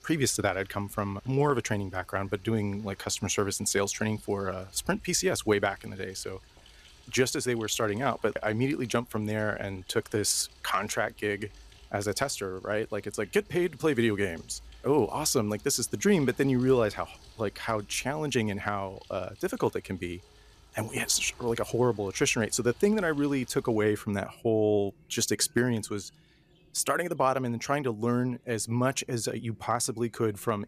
previous to that, I'd come from more of a training background, but doing like customer service and sales training for uh, Sprint PCS way back in the day. So just as they were starting out, but I immediately jumped from there and took this contract gig. As a tester, right? Like, it's like, get paid to play video games. Oh, awesome. Like, this is the dream. But then you realize how, like, how challenging and how uh, difficult it can be. And we have like a horrible attrition rate. So, the thing that I really took away from that whole just experience was starting at the bottom and then trying to learn as much as you possibly could from